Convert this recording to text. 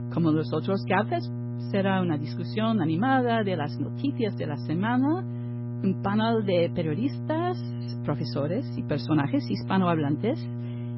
como los otros Gafes Será una discusión animada de las noticias de la semana, un panel de periodistas, profesores y personajes hispanohablantes